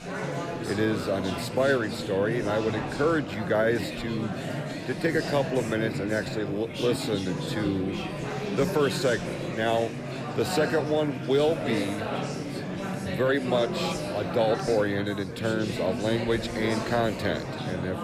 it is an inspiring story and i would encourage you guys to to take a couple of minutes and actually l- listen to the first segment now the second one will be very much adult oriented in terms of language and content. And if